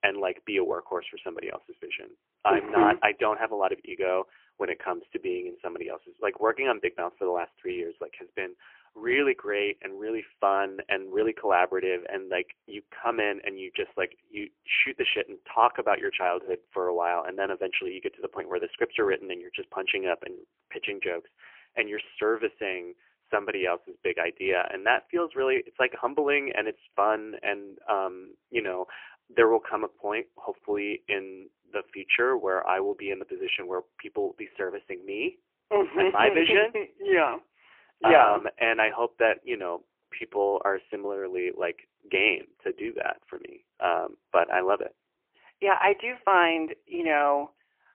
and like be a workhorse for somebody else's vision. I'm mm-hmm. not I don't have a lot of ego when it comes to being in somebody else's like working on Big Mouth for the last 3 years like has been really great and really fun and really collaborative and like you come in and you just like you shoot the shit and talk about your childhood for a while and then eventually you get to the point where the scripts are written and you're just punching up and pitching jokes and you're servicing somebody else's big idea and that feels really it's like humbling and it's fun and um you know there will come a point hopefully in the future where i will be in the position where people will be servicing me mm-hmm. and my vision yeah yeah um, and i hope that you know people are similarly like game to do that for me um but i love it yeah i do find you know